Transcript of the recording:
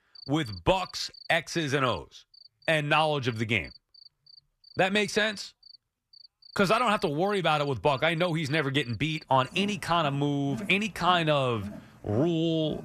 with Buck's X's and O's and knowledge of the game. That makes sense? Because I don't have to worry about it with Buck. I know he's never getting beat on any kind of move, any kind of. Rule,